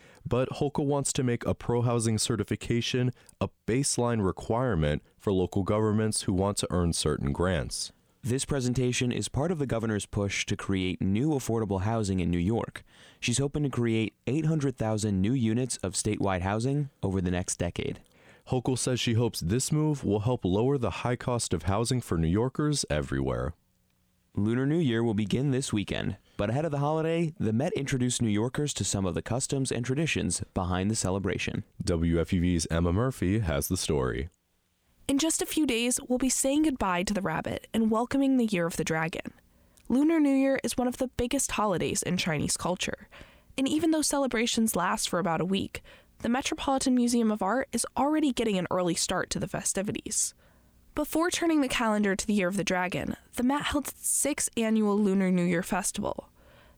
But Hochul wants to make a pro-housing certification a baseline requirement for local governments who want to earn certain grants. This presentation is part of the governor's push to create new affordable housing in New York. She's hoping to create 800,000 new units of statewide housing over the next decade. Hokel says she hopes this move will help lower the high cost of housing for New Yorkers everywhere. Lunar New Year will begin this weekend. But ahead of the holiday, the Met introduced New Yorkers to some of the customs and traditions behind the celebration. WFUV's Emma Murphy has the story. In just a few days, we'll be saying goodbye to the rabbit and welcoming the Year of the Dragon. Lunar New Year is one of the biggest holidays in Chinese culture, and even though celebrations last for about a week, the Metropolitan Museum of Art is already getting an early start to the festivities. Before turning the calendar to the Year of the Dragon, the MET held its sixth annual Lunar New Year festival.